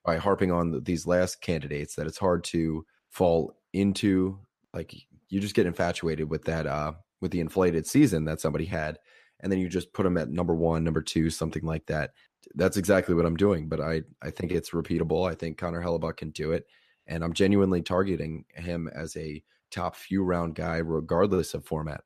by harping on the, these last candidates that it's hard to fall into. Like you just get infatuated with that uh with the inflated season that somebody had. And then you just put them at number one, number two, something like that. That's exactly what I'm doing. But I, I, think it's repeatable. I think Connor Hellebuck can do it, and I'm genuinely targeting him as a top few round guy, regardless of format.